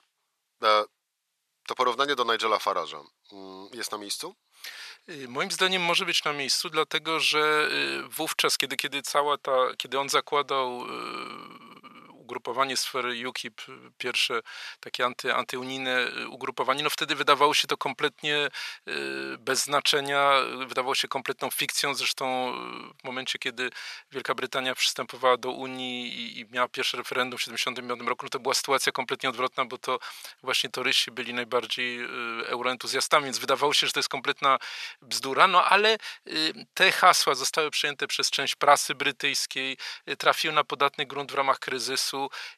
To porównanie do Nigela Farage'a jest na miejscu. Moim zdaniem może być na miejscu, dlatego że wówczas, kiedy, kiedy, cała ta, kiedy on zakładał ugrupowanie sfery UKIP, pierwsze takie anty, antyunijne ugrupowanie, no wtedy wydawało się to kompletnie bez znaczenia, wydawało się kompletną fikcją. Zresztą, w momencie, kiedy Wielka Brytania przystępowała do Unii i miała pierwsze referendum w 1975 roku, to była sytuacja kompletnie odwrotna, bo to właśnie Torysi byli najbardziej euroentuzjastami, więc wydawało się, że to jest kompletna Bzdura, no ale y, te hasła zostały przyjęte przez część prasy brytyjskiej, y, trafiły na podatny grunt w ramach kryzysu